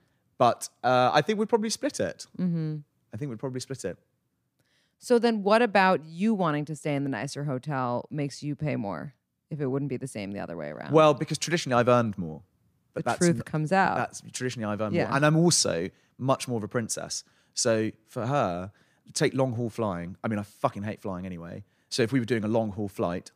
But uh, I think we'd probably split it. Mm-hmm. I think we'd probably split it. So then what about you wanting to stay in the nicer hotel makes you pay more if it wouldn't be the same the other way around? Well, because traditionally I've earned more. But the that's, truth that's, comes out. That's traditionally I've earned yeah. more. And I'm also much more of a princess. So for her, take long haul flying. I mean, I fucking hate flying anyway. So if we were doing a long haul flight,